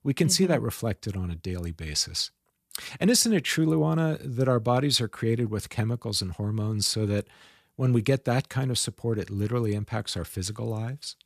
we can mm-hmm. see that reflected on a daily basis. And isn't it true, mm-hmm. Luana, that our bodies are created with chemicals and hormones so that when we get that kind of support, it literally impacts our physical lives?